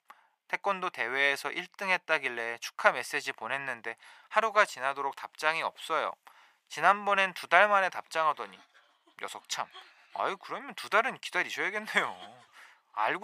태권도 대회에서 1등 했다길래 축하 메시지 보냈는데 하루가 지나도록 답장이 없어요. 지난번엔 두달 만에 답장하더니 녀석 참. 아유, 그러면 두 달은 기다리셔야겠네요.